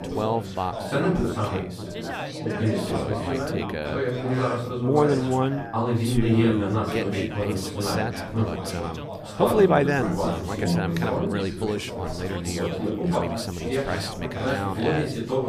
12 box per case. So it might take a uh, more than one, to get a base set but um, hopefully by then um, like i said i'm kind of really bullish on later in the year as maybe some of these prices may come down as